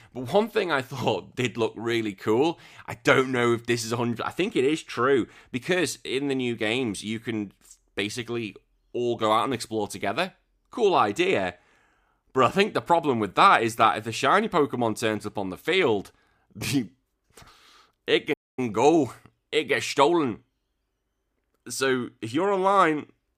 but one thing i thought did look really cool i don't know if this is on un- i think it is true because in the new games you can basically all go out and explore together cool idea but i think the problem with that is that if a shiny pokemon turns up on the field it can go it gets stolen so if you're online